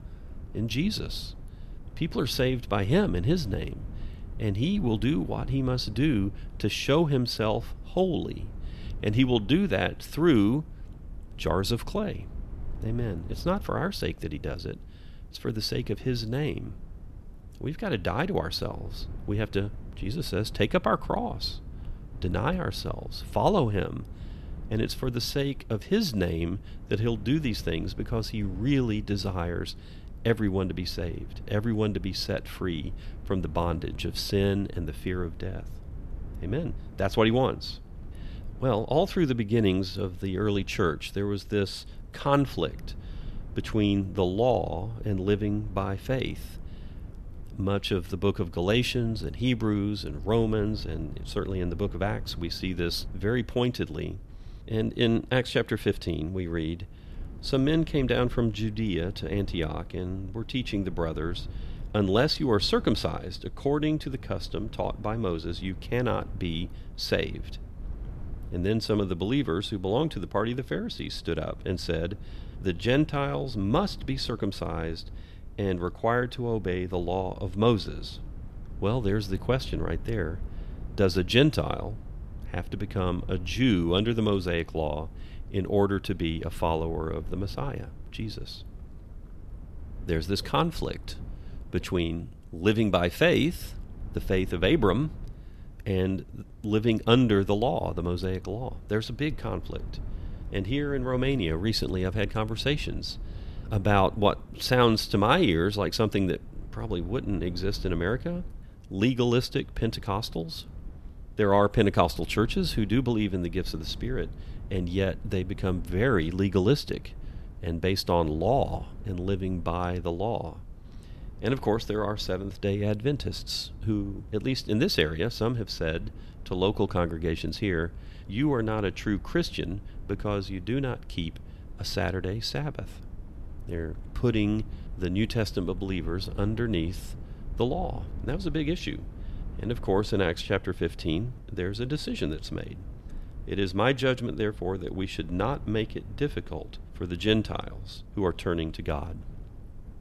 in Jesus. People are saved by him in his name, and he will do what he must do to show himself holy. And he will do that through jars of clay. Amen. It's not for our sake that he does it, it's for the sake of his name. We've got to die to ourselves. We have to, Jesus says, take up our cross. Deny ourselves, follow Him. And it's for the sake of His name that He'll do these things because He really desires everyone to be saved, everyone to be set free from the bondage of sin and the fear of death. Amen. That's what He wants. Well, all through the beginnings of the early church, there was this conflict between the law and living by faith. Much of the book of Galatians and Hebrews and Romans, and certainly in the book of Acts, we see this very pointedly. And in Acts chapter 15, we read Some men came down from Judea to Antioch and were teaching the brothers, Unless you are circumcised, according to the custom taught by Moses, you cannot be saved. And then some of the believers who belonged to the party of the Pharisees stood up and said, The Gentiles must be circumcised. And required to obey the law of Moses. Well, there's the question right there. Does a Gentile have to become a Jew under the Mosaic law in order to be a follower of the Messiah, Jesus? There's this conflict between living by faith, the faith of Abram, and living under the law, the Mosaic law. There's a big conflict. And here in Romania recently, I've had conversations. About what sounds to my ears like something that probably wouldn't exist in America legalistic Pentecostals. There are Pentecostal churches who do believe in the gifts of the Spirit, and yet they become very legalistic and based on law and living by the law. And of course, there are Seventh day Adventists who, at least in this area, some have said to local congregations here, you are not a true Christian because you do not keep a Saturday Sabbath. They're putting the New Testament believers underneath the law. And that was a big issue. And of course, in Acts chapter 15, there's a decision that's made. It is my judgment, therefore, that we should not make it difficult for the Gentiles who are turning to God.